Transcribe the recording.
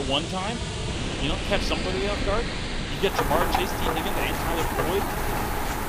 one time. You know, catch somebody off guard. You've got Jamar Chase, T. Higgins, and Tyler Boyd.